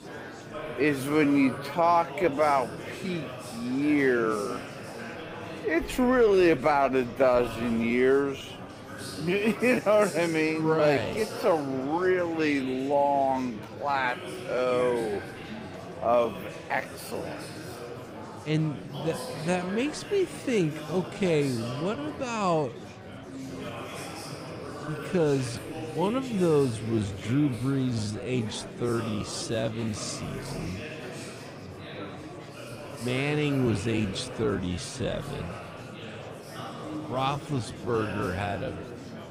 is when you talk about peak year, it's really about a dozen years. You know what I mean? Like it's a really long plateau of excellence, and that that makes me think. Okay, what about because one of those was Drew Brees' age thirty seven season. Manning was age thirty seven. Roethlisberger had a